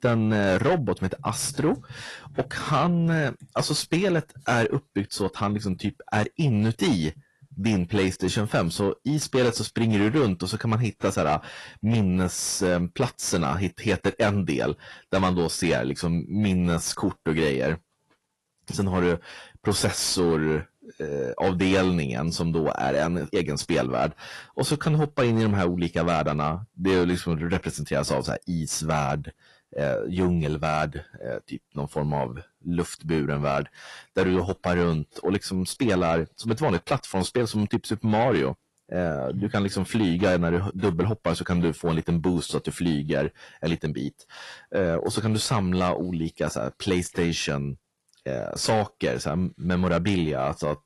robot med heter Astro. Och han alltså Spelet är uppbyggt så att han liksom typ är inuti din Playstation 5, så i spelet så springer du runt och så kan man hitta så här, minnesplatserna, heter en del, där man då ser liksom minneskort och grejer. Sen har du processoravdelningen som då är en egen spelvärld. Och så kan du hoppa in i de här olika världarna, det är liksom att representeras av isvärld. Eh, djungelvärld, eh, typ någon form av luftburen Där du hoppar runt och liksom spelar som ett vanligt plattformsspel som typ Super Mario. Eh, du kan liksom flyga, när du dubbelhoppar så kan du få en liten boost så att du flyger en liten bit. Eh, och så kan du samla olika Playstation-saker, eh, memorabilia. Så att